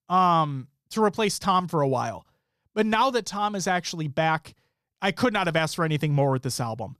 um, to replace Tom for a while, but now that Tom is actually back, I could not have asked for anything more with this album.